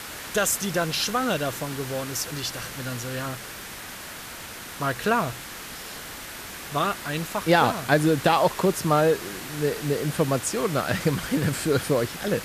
dass die dann schwanger davon geworden ist und ich dachte mir dann so ja mal klar war einfach ja klar. also da auch kurz mal eine, eine Information allgemeine für für euch alle